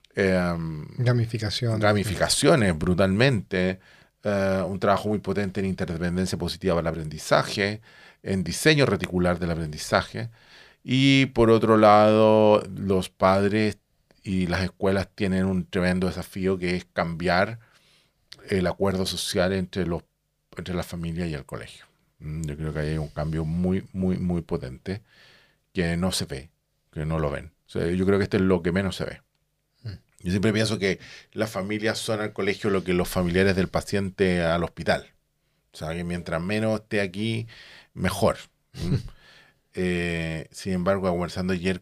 Eh, Gamificaciones, brutalmente. Eh, un trabajo muy potente en interdependencia positiva del aprendizaje en diseño reticular del aprendizaje y por otro lado los padres y las escuelas tienen un tremendo desafío que es cambiar el acuerdo social entre, los, entre la familia y el colegio yo creo que hay un cambio muy muy muy potente que no se ve que no lo ven o sea, yo creo que este es lo que menos se ve yo siempre pienso que las familias son al colegio lo que los familiares del paciente al hospital o sea que mientras menos esté aquí mejor. Sí. Eh, sin embargo, conversando ayer